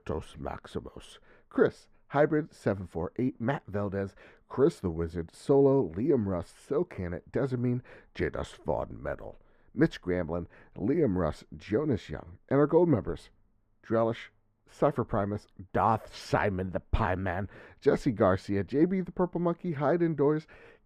Maximus, Chris. Hybrid748, Matt Valdez, Chris the Wizard, Solo, Liam Russ, Silkanet, Desermine, Jedus Vaughn Metal, Mitch Gramblin, Liam Russ, Jonas Young, and our gold members, Drellish, Cypher Primus Doth Simon The Pie Man Jesse Garcia JB The Purple Monkey Hide Indoors